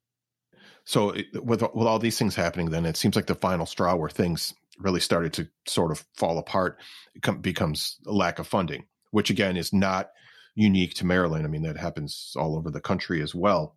So it, with with all these things happening, then it seems like the final straw where things really started to sort of fall apart com- becomes a lack of funding, which again is not unique to Maryland. I mean, that happens all over the country as well.